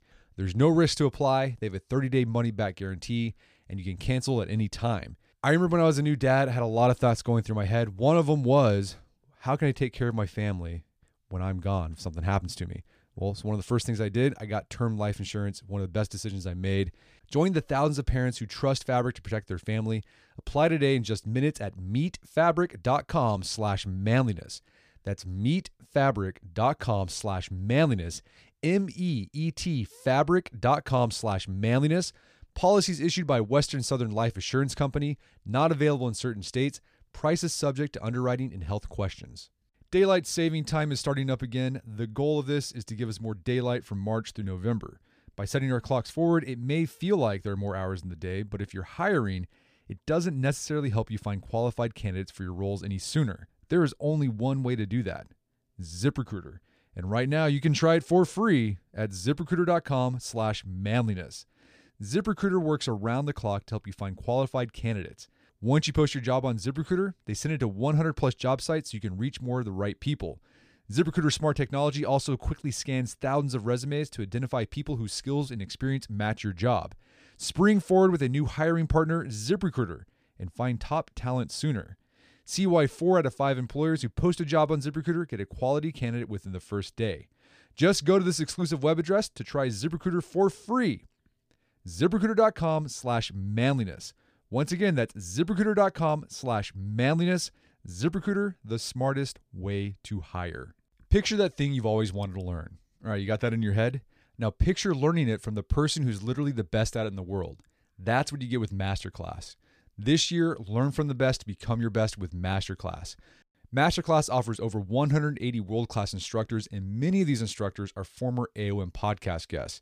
There's no risk to apply, they have a 30 day money back guarantee and you can cancel at any time. I remember when I was a new dad, I had a lot of thoughts going through my head. One of them was, how can I take care of my family when I'm gone, if something happens to me? Well, it's so one of the first things I did. I got term life insurance, one of the best decisions I made. Join the thousands of parents who trust Fabric to protect their family. Apply today in just minutes at meatfabric.com slash manliness. That's meatfabric.com slash manliness. M-E-E-T fabric.com slash manliness. Policies issued by Western Southern Life Assurance Company, not available in certain states, prices subject to underwriting and health questions. Daylight saving time is starting up again. The goal of this is to give us more daylight from March through November. By setting our clocks forward, it may feel like there are more hours in the day, but if you're hiring, it doesn't necessarily help you find qualified candidates for your roles any sooner. There is only one way to do that ZipRecruiter. And right now, you can try it for free at ziprecruiter.com/slash manliness. ZipRecruiter works around the clock to help you find qualified candidates. Once you post your job on ZipRecruiter, they send it to 100 plus job sites so you can reach more of the right people. ZipRecruiter's smart technology also quickly scans thousands of resumes to identify people whose skills and experience match your job. Spring forward with a new hiring partner, ZipRecruiter, and find top talent sooner. See why four out of five employers who post a job on ZipRecruiter get a quality candidate within the first day. Just go to this exclusive web address to try ZipRecruiter for free. ZipRecruiter.com slash manliness. Once again, that's ZipRecruiter.com slash manliness. ZipRecruiter, the smartest way to hire. Picture that thing you've always wanted to learn. All right, you got that in your head? Now picture learning it from the person who's literally the best at it in the world. That's what you get with masterclass. This year, learn from the best to become your best with masterclass. Masterclass offers over 180 world class instructors, and many of these instructors are former AOM podcast guests.